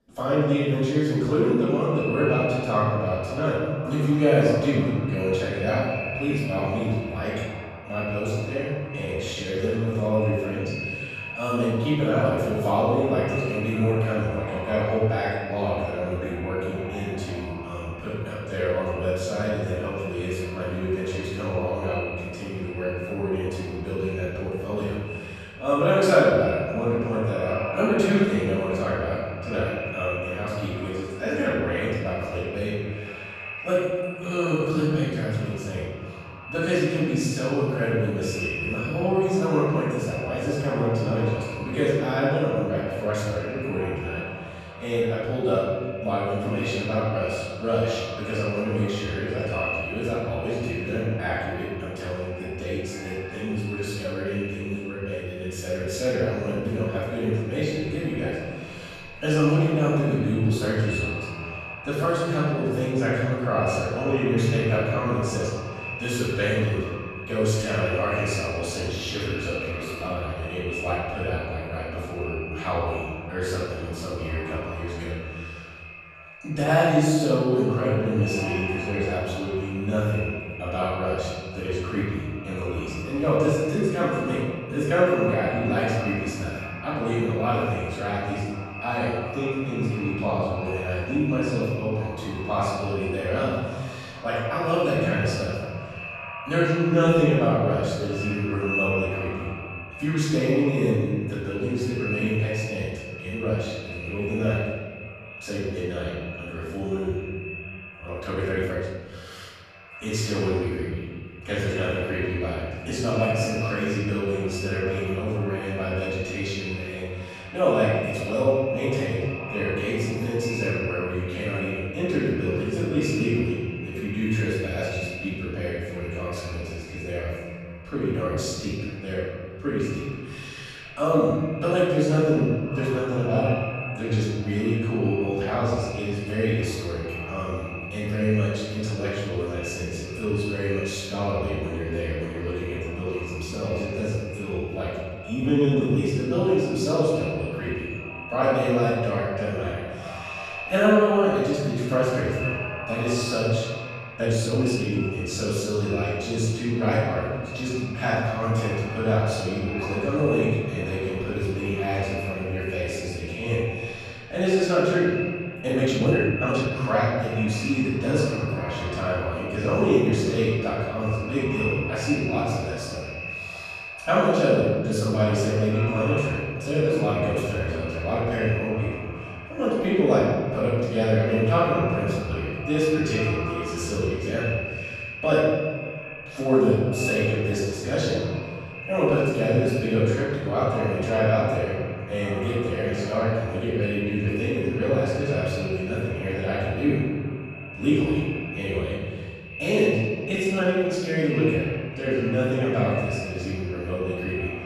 find the adventures including the one that we're about to talk about tonight if you guys do go and check it out please by all means like my post there and share them with all of your friends um, and keep an eye out. If you'll follow me, like there's going to be more coming. Like I've got a whole backlog that I'm going to be working into, um, putting up there on the website. And then hopefully, as my new adventures come along, I will continue to work forward into building that portfolio. Um, but I'm excited about it. Wanted to point that out. Number two thing I want to talk about tonight um, in housekeeping is just i just got a rant about clickbait. Like ugh, clickbait drives me insane. Because it can be so incredibly misleading. And the whole reason I want to point this out, why is this coming up tonight, Justin? Because I went on right before I started recording tonight and I pulled up a lot of information about Rush Rush because I wanted to make sure as I talk to you, as I always do, that I'm accurate. I'm telling the dates that things were discovered and things were abandoned, et cetera, et cetera. I want to, you know, have good information to give you guys. As I'm looking down through the Google search results. The first couple of things I come across are only in your state.com and it says this abandoned ghost town in Arkansas will send shivers up your spine. And it was like put out like right before Halloween or something in some year a couple of years ago. That is so incredibly misleading because there is absolutely nothing about Rush that is creepy in the least. And y'all, this did come from me. It's come from a guy who likes creepy stuff. I believe in a lot of things, or I at least. I think things can be plausible and I leave myself open to the possibility thereof. Like, I love that kind of stuff. There is nothing about Rush that is even remotely creepy. If you were standing in the buildings that remain extant in Rush in the middle of the night, say midnight under a full moon on October 31st, it still wouldn't be creepy. Because there's nothing creepy about it. It's not like some crazy buildings that are being overran by vegetation. And no, like it's well maintained. There are gates and fences everywhere where you cannot even enter the buildings, at least legally. If you do trespass, just be prepared for the consequences because they are pretty darn steep. They are pretty steep. Um, but like there's nothing. There's nothing about it. They're just really cool old houses. It is very historic. Um and very much intellectual in that sense it feels very much scholarly when you're there when you're looking at the buildings themselves it doesn't feel like even in the least the buildings themselves don't look creepy broad daylight dark doesn't matter and i don't know why it just it frustrates me that is such that is so misleading and so silly like just to write articles just to have content to put out so you will click on the link and they can put as many ads in front of your face as they can and it's just not true and it makes you wonder how much of the crap that you see that does come across your timeline, because only in your state.com is a big deal. I see lots of that stuff. How much of it does somebody say maybe plan a trip? Say there's a lot of ghost hunters out there, a lot of paranormal people. How much people like put up together? I mean, I'm talking on principle here. This particularly is a silly example. But for the sake of this discussion, everyone puts together this big old trip to go out there and they drive out there. And get there, and it's dark, and they get ready to do their thing, and then realize there's absolutely nothing here that I can do legally anyway. And it's not even scary to look at, there's nothing about this that is even remotely creepy.